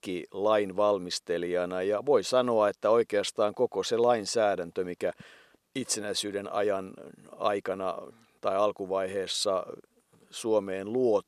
lain valmistelijana, ja voi sanoa, että oikeastaan koko se lainsäädäntö, mikä itsenäisyyden ajan aikana tai alkuvaiheessa Suomeen